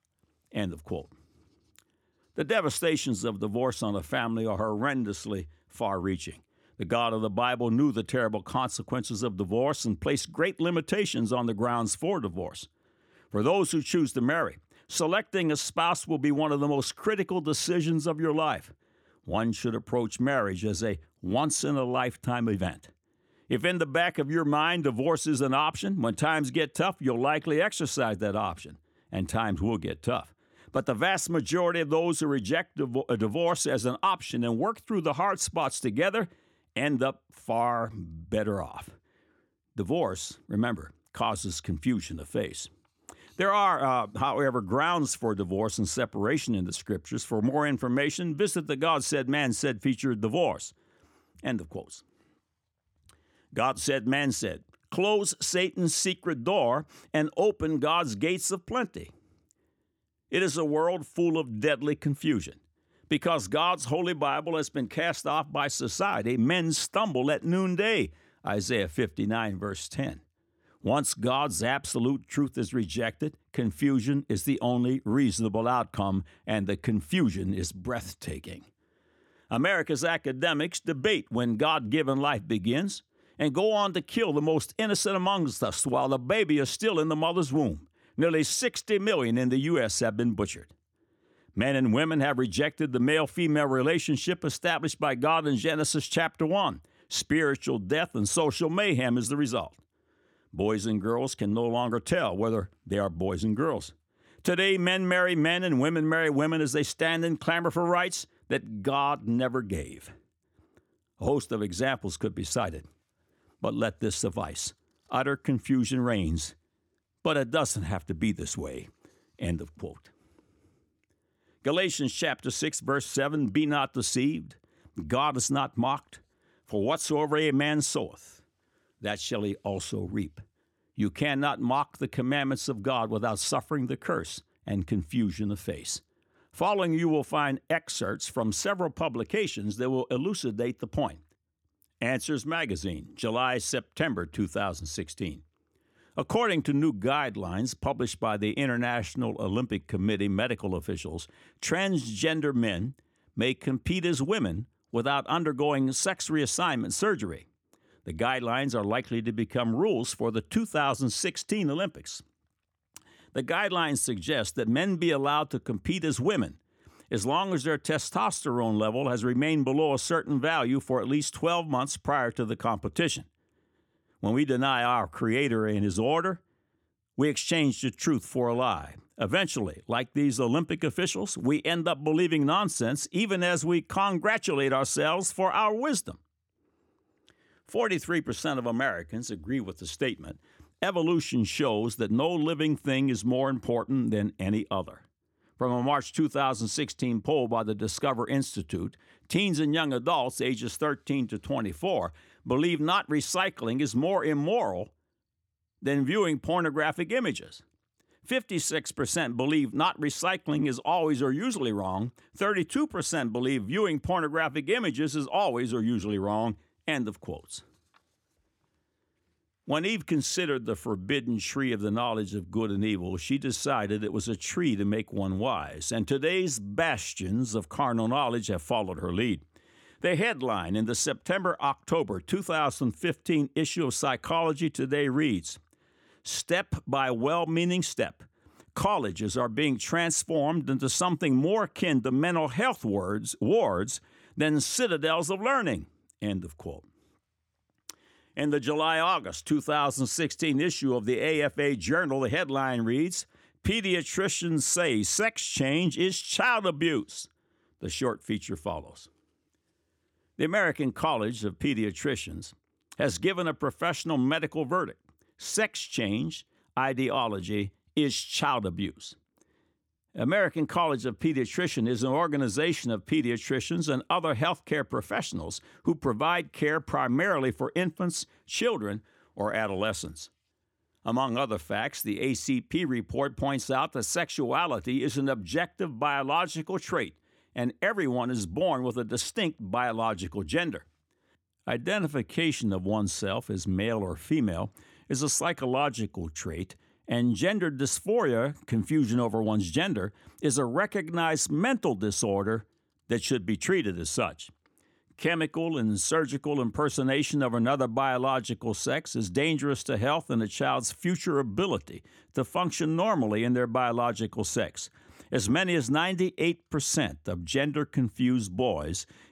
End of quote. The devastations of divorce on a family are horrendously far reaching. The God of the Bible knew the terrible consequences of divorce and placed great limitations on the grounds for divorce. For those who choose to marry, selecting a spouse will be one of the most critical decisions of your life. One should approach marriage as a once in a lifetime event. If in the back of your mind divorce is an option, when times get tough, you'll likely exercise that option, and times will get tough. But the vast majority of those who reject a divorce as an option and work through the hard spots together end up far better off. Divorce, remember, causes confusion of face. There are, uh, however, grounds for divorce and separation in the scriptures. For more information, visit the God said, Man said feature of divorce. End of quotes. God said, Man said, close Satan's secret door and open God's gates of plenty. It is a world full of deadly confusion because God's holy bible has been cast off by society men stumble at noonday isaiah 59 verse 10 once god's absolute truth is rejected confusion is the only reasonable outcome and the confusion is breathtaking america's academics debate when god-given life begins and go on to kill the most innocent amongst us while the baby is still in the mother's womb Nearly 60 million in the U.S. have been butchered. Men and women have rejected the male female relationship established by God in Genesis chapter 1. Spiritual death and social mayhem is the result. Boys and girls can no longer tell whether they are boys and girls. Today, men marry men and women marry women as they stand and clamor for rights that God never gave. A host of examples could be cited, but let this suffice. Utter confusion reigns but it doesn't have to be this way end of quote galatians chapter six verse seven be not deceived god is not mocked for whatsoever a man soweth that shall he also reap you cannot mock the commandments of god without suffering the curse and confusion of face. following you will find excerpts from several publications that will elucidate the point answers magazine july september 2016. According to new guidelines published by the International Olympic Committee medical officials, transgender men may compete as women without undergoing sex reassignment surgery. The guidelines are likely to become rules for the 2016 Olympics. The guidelines suggest that men be allowed to compete as women as long as their testosterone level has remained below a certain value for at least 12 months prior to the competition. When we deny our Creator and His order, we exchange the truth for a lie. Eventually, like these Olympic officials, we end up believing nonsense even as we congratulate ourselves for our wisdom. 43% of Americans agree with the statement evolution shows that no living thing is more important than any other. From a March 2016 poll by the Discover Institute, teens and young adults ages 13 to 24 Believe not recycling is more immoral than viewing pornographic images. 56% believe not recycling is always or usually wrong. 32% believe viewing pornographic images is always or usually wrong. End of quotes. When Eve considered the forbidden tree of the knowledge of good and evil, she decided it was a tree to make one wise, and today's bastions of carnal knowledge have followed her lead the headline in the september-october 2015 issue of psychology today reads step by well-meaning step colleges are being transformed into something more akin to mental health words, wards than citadels of learning end of quote in the july-august 2016 issue of the afa journal the headline reads pediatricians say sex change is child abuse the short feature follows american college of pediatricians has given a professional medical verdict sex change ideology is child abuse american college of pediatricians is an organization of pediatricians and other healthcare professionals who provide care primarily for infants children or adolescents among other facts the acp report points out that sexuality is an objective biological trait and everyone is born with a distinct biological gender. Identification of oneself as male or female is a psychological trait, and gender dysphoria, confusion over one's gender, is a recognized mental disorder that should be treated as such. Chemical and surgical impersonation of another biological sex is dangerous to health and a child's future ability to function normally in their biological sex. As many as 98% of gender confused boys